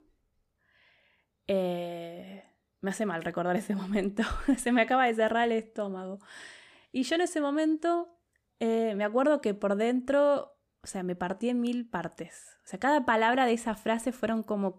Eh, me hace mal recordar ese momento. Se me acaba de cerrar el estómago. Y yo en ese momento... Eh, me acuerdo que por dentro, o sea, me partí en mil partes. O sea, cada palabra de esa frase fueron como